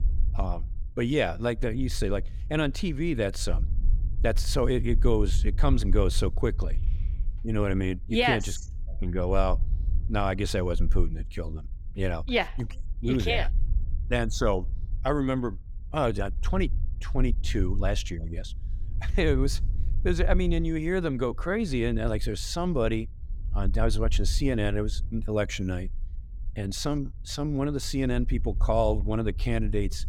Uh, but yeah, like the, you say like and on TV that's uh, that's so it, it goes it comes and goes so quickly. You know what I mean? You yes. can't just go, and go well. No, I guess that wasn't Putin that killed them. You know, yeah. You can't. Lose you can. And so I remember oh, 2022, last year. I guess it was, it was. I mean, and you hear them go crazy, and like there's somebody. On, I was watching the CNN. It was election night, and some some one of the CNN people called one of the candidates